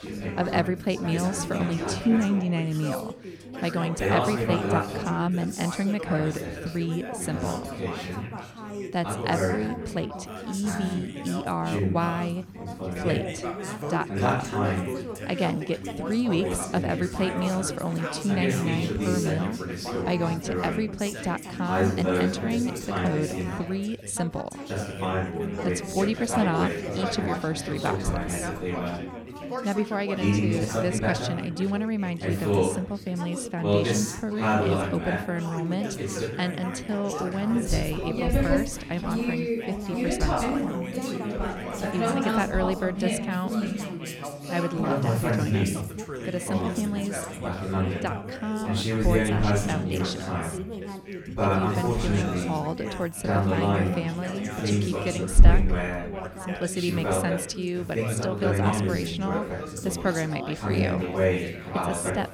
of everyplate meals for only $2.99 a meal by going to everyplate.com and entering the code three simple that's everyplate e-v-e-r-y plate.com again get three weeks of Every Plate meals for only two ninety nine dollars per meal by going to everyplate.com and entering the code three simple that's 40% off each of your first three boxes. Now, before I get into this question, I do want to remind you that the Simple Families Foundations program is open for enrollment. And until Wednesday, April 1st, I'm offering 50% off. So if you want to get that early bird discount, I would love to have you join us. Go to simplefamilies.com forward slash foundations. If you've been feeling called towards simplifying your family, but you keep getting stuck, simplicity makes sense to you, but it still feels aspirational, this program might be for you. It's a step